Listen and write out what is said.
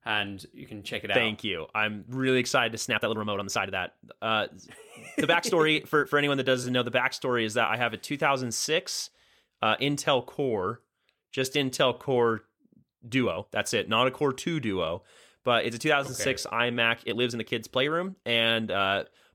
and you can check it Thank out. Thank you. I'm really excited to snap that little remote on the side of that. Uh the backstory for for anyone that doesn't know the backstory is that I have a two thousand six uh, Intel core. Just Intel Core Duo. That's it. Not a Core 2 Duo, but it's a 2006 okay. iMac. It lives in the kids' playroom and, uh,